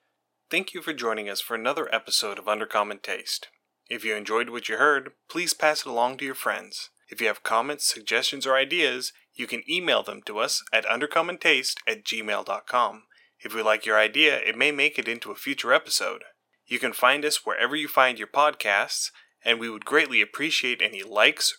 Thank you for joining us for another episode of Undercommon Taste. If you enjoyed what you heard, please pass it along to your friends. If you have comments, suggestions, or ideas, you can email them to us at undercommontaste@gmail.com. at gmail.com. If we like your idea, it may make it into a future episode. You can find us wherever you find your podcasts, and we would greatly appreciate any likes,